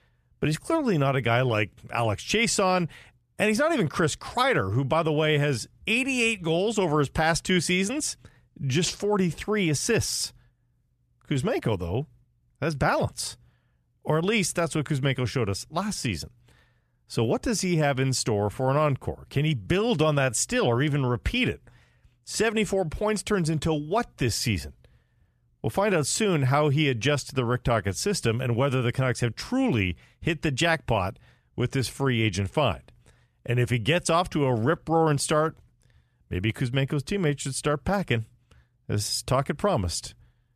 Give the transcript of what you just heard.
But he's clearly not a guy like Alex Chason, and he's not even Chris Kreider, who, by the way, has eighty eight goals over his past two seasons, just forty three assists. Kuzmenko, though, has balance. Or at least that's what Kuzmenko showed us last season. So what does he have in store for an encore? Can he build on that still or even repeat it? Seventy four points turns into what this season? We'll find out soon how he adjusts to the Rick Tockett system and whether the Canucks have truly hit the jackpot with this free agent find. And if he gets off to a rip roaring start, maybe Kuzmenko's teammates should start packing. As Tockett promised,